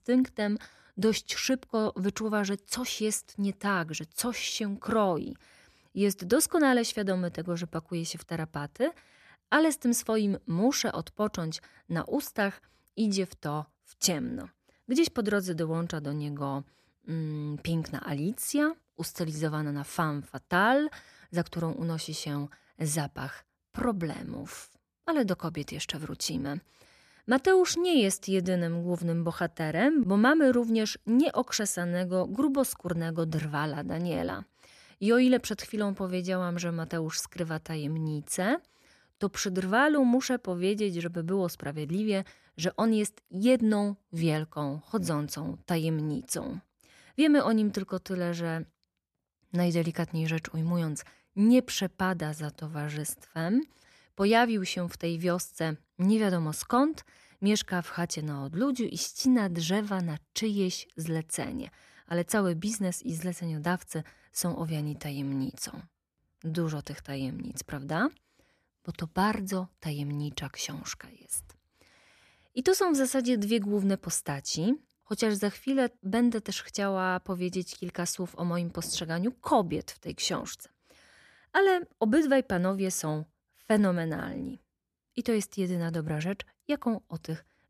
dość szybko wyczuwa, że coś jest nie tak, że coś się kroi. Jest doskonale świadomy tego, że pakuje się w tarapaty ale z tym swoim muszę odpocząć na ustach, idzie w to w ciemno. Gdzieś po drodze dołącza do niego mm, piękna Alicja, uscelizowana na femme fatal, za którą unosi się zapach problemów. Ale do kobiet jeszcze wrócimy. Mateusz nie jest jedynym głównym bohaterem, bo mamy również nieokrzesanego, gruboskórnego drwala Daniela. I o ile przed chwilą powiedziałam, że Mateusz skrywa tajemnice... To przy Drwalu muszę powiedzieć, żeby było sprawiedliwie, że on jest jedną wielką, chodzącą tajemnicą. Wiemy o nim tylko tyle, że najdelikatniej rzecz ujmując, nie przepada za towarzystwem. Pojawił się w tej wiosce nie wiadomo skąd, mieszka w chacie na odludziu i ścina drzewa na czyjeś zlecenie. Ale cały biznes i zleceniodawcy są owiani tajemnicą. Dużo tych tajemnic, prawda? Bo to bardzo tajemnicza książka jest. I to są w zasadzie dwie główne postaci, chociaż za chwilę będę też chciała powiedzieć kilka słów o moim postrzeganiu kobiet w tej książce. Ale obydwaj panowie są fenomenalni. I to jest jedyna dobra rzecz, jaką o tych